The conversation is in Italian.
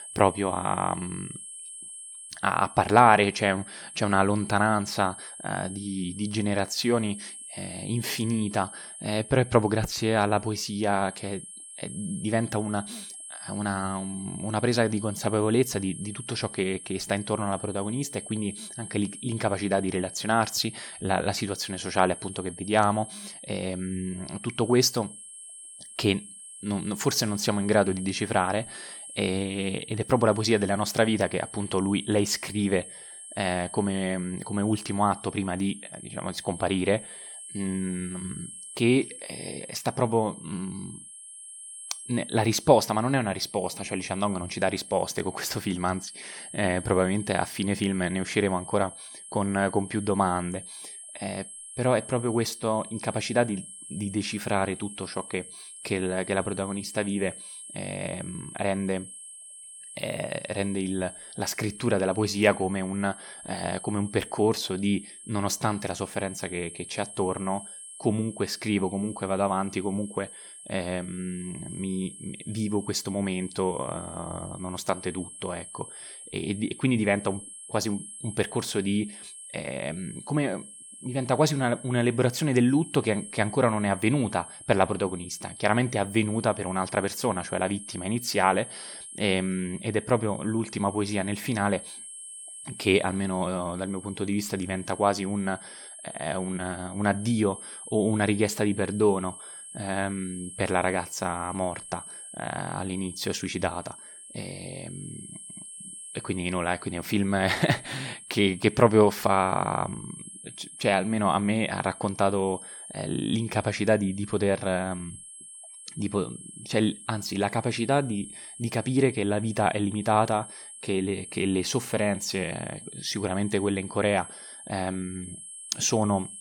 proprio a. a a parlare c'è cioè, cioè una lontananza uh, di, di generazioni eh, infinita, eh, però è proprio grazie alla poesia che è, è, diventa una, una, um, una presa di consapevolezza di, di tutto ciò che, che sta intorno alla protagonista e quindi anche l'incapacità di relazionarsi, la, la situazione sociale, appunto che vediamo, ehm, tutto questo che non, forse non siamo in grado di decifrare. Ed è proprio la poesia della nostra vita che, appunto, lui le scrive eh, come, come ultimo atto prima di diciamo, scomparire. Mh, che eh, sta proprio mh, la risposta, ma non è una risposta. Cioè Lishandong non ci dà risposte con questo film, anzi, eh, probabilmente a fine film ne usciremo ancora con, con più domande. Eh, però è proprio questa incapacità di di decifrare tutto ciò che, che, il, che la protagonista vive eh, rende, eh, rende il, la scrittura della poesia come un, eh, come un percorso di nonostante la sofferenza che, che c'è attorno comunque scrivo comunque vado avanti comunque eh, mi, vivo questo momento eh, nonostante tutto ecco e, e quindi diventa un, quasi un, un percorso di eh, come diventa quasi una, un'elaborazione del lutto che, che ancora non è avvenuta per la protagonista, chiaramente è avvenuta per un'altra persona, cioè la vittima iniziale, ehm, ed è proprio l'ultima poesia nel finale che almeno dal mio punto di vista diventa quasi un, eh, un, un addio o una richiesta di perdono ehm, per la ragazza morta eh, all'inizio, suicidata. Eh, e quindi nulla, quindi è un film che, che proprio fa... Cioè, almeno a me ha raccontato l'incapacità di, di poter... Di poter cioè, anzi, la capacità di, di capire che la vita è limitata, che le, che le sofferenze, sicuramente quelle in Corea, ehm, sono...